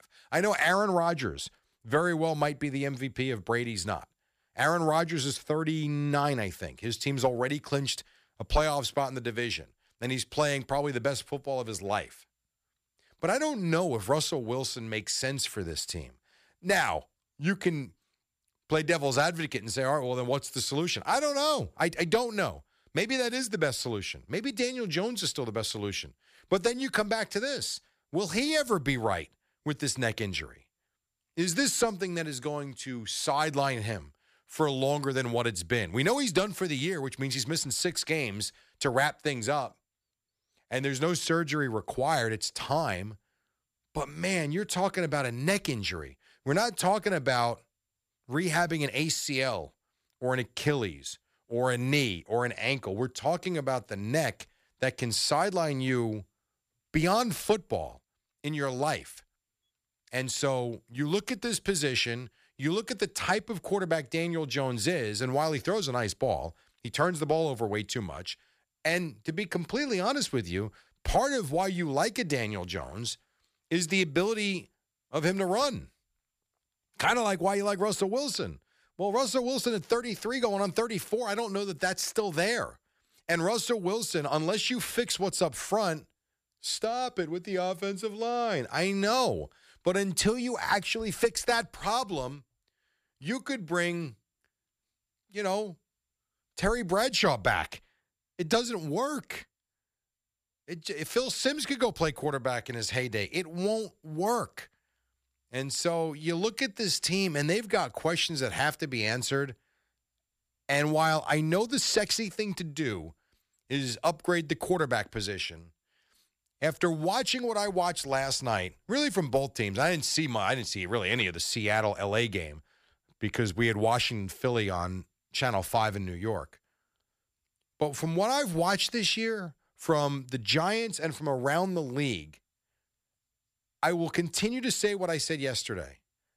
I know Aaron Rodgers very well might be the MVP if Brady's not. Aaron Rodgers is 39, I think. His team's already clinched a playoff spot in the division, and he's playing probably the best football of his life. But I don't know if Russell Wilson makes sense for this team. Now, you can play devil's advocate and say, all right, well, then what's the solution? I don't know. I, I don't know. Maybe that is the best solution. Maybe Daniel Jones is still the best solution. But then you come back to this. Will he ever be right with this neck injury? Is this something that is going to sideline him for longer than what it's been? We know he's done for the year, which means he's missing six games to wrap things up, and there's no surgery required. It's time. But man, you're talking about a neck injury. We're not talking about rehabbing an ACL or an Achilles. Or a knee or an ankle. We're talking about the neck that can sideline you beyond football in your life. And so you look at this position, you look at the type of quarterback Daniel Jones is. And while he throws a nice ball, he turns the ball over way too much. And to be completely honest with you, part of why you like a Daniel Jones is the ability of him to run, kind of like why you like Russell Wilson. Well, Russell Wilson at thirty three, going on thirty four. I don't know that that's still there. And Russell Wilson, unless you fix what's up front, stop it with the offensive line. I know, but until you actually fix that problem, you could bring, you know, Terry Bradshaw back. It doesn't work. It if Phil Sims could go play quarterback in his heyday. It won't work. And so you look at this team and they've got questions that have to be answered. And while I know the sexy thing to do is upgrade the quarterback position, after watching what I watched last night, really from both teams, I didn't see my, I didn't see really any of the Seattle LA game because we had Washington Philly on channel 5 in New York. But from what I've watched this year from the Giants and from around the league, I will continue to say what I said yesterday.